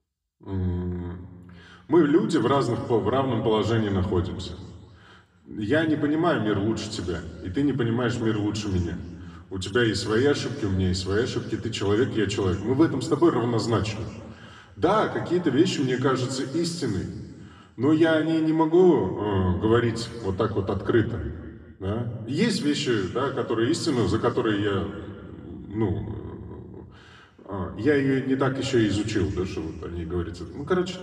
Эм, мы люди в разных в равном положении находимся. Я не понимаю, мир лучше тебя, и ты не понимаешь, мир лучше меня. У тебя есть свои ошибки, у меня есть свои ошибки. Ты человек, я человек. Мы в этом с тобой равнозначны. Да, какие-то вещи мне кажутся истиной. но я о ней не могу э, говорить вот так вот открыто. Да? Есть вещи, да, которые истинны, за которые я, ну, э, я ее не так еще и изучил, да, что вот они говорите. Ну, короче,